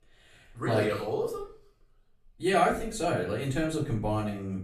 really like, of all of them yeah i think so like in terms of combining